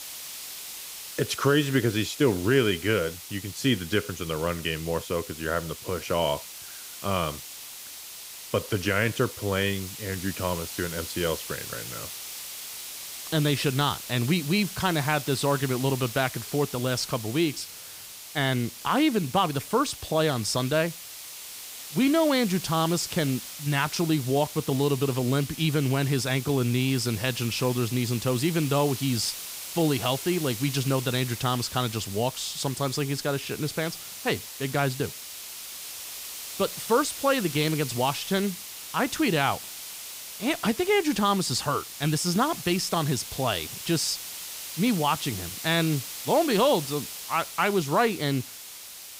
it's crazy because he's still really good. You can see the difference in the run game more so because you're having to push off. Um, but the Giants are playing Andrew Thomas to an MCL sprain right now, and they should not. And we we've kind of had this argument a little bit back and forth the last couple of weeks. And I even Bobby the first play on Sunday. We know Andrew Thomas can naturally walk with a little bit of a limp, even when his ankle and knees and hedge and shoulders, knees and toes, even though he's fully healthy. Like, we just know that Andrew Thomas kind of just walks sometimes like he's got a shit in his pants. Hey, big guys do. But first play of the game against Washington, I tweet out, I think Andrew Thomas is hurt. And this is not based on his play, just me watching him. And lo and behold, I, I was right. And.